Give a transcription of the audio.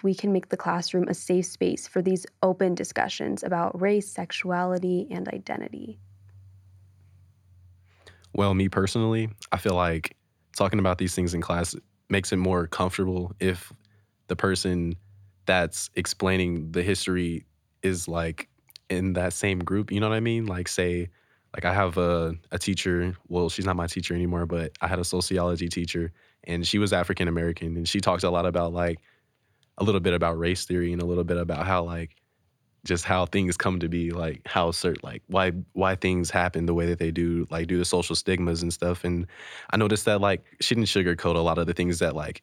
we can make the classroom a safe space for these open discussions about race, sexuality, and identity? Well, me personally, I feel like talking about these things in class makes it more comfortable if the person that's explaining the history is like in that same group. You know what I mean? Like say, like I have a a teacher. Well, she's not my teacher anymore, but I had a sociology teacher and she was African American and she talks a lot about like a little bit about race theory and a little bit about how like just how things come to be like how certain like why why things happen the way that they do like do the social stigmas and stuff and i noticed that like she didn't sugarcoat a lot of the things that like